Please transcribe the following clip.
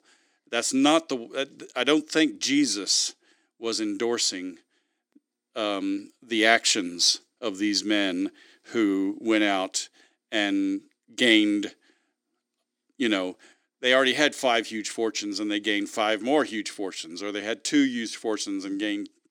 that's not the I don't think Jesus, was endorsing um, the actions of these men who went out and gained, you know, they already had five huge fortunes and they gained five more huge fortunes, or they had two huge fortunes and gained.